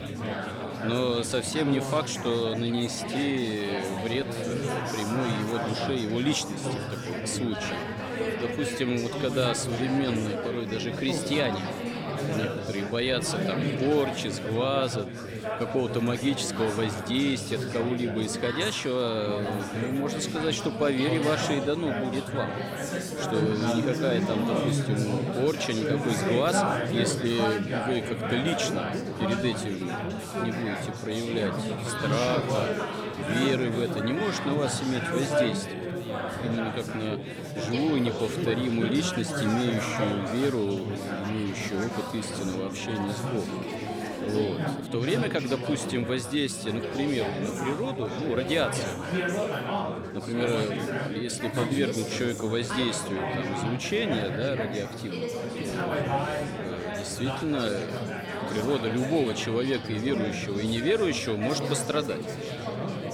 Но совсем не факт, что нанести вред прямой его душе, его личности в таком случае. Допустим, вот когда современные, порой даже христиане, некоторые боятся там порчи, сглаза, какого-то магического воздействия от кого-либо исходящего, ну, можно сказать, что по вере вашей дано будет вам что никакая там, допустим, порча, никакой сглаз, если вы как-то лично перед этим не будете проявлять страха, веры в это, не может на вас иметь воздействие. Именно как на живую неповторимую личность, имеющую веру, имеющую опыт истинного общения с Богом. Вот. В то время, как, допустим, воздействие, ну, к примеру, на природу, ну, радиация, например. Например, если подвергнуть человека воздействию там излучения, да, радиоактивного, то действительно природа любого человека и верующего и неверующего может пострадать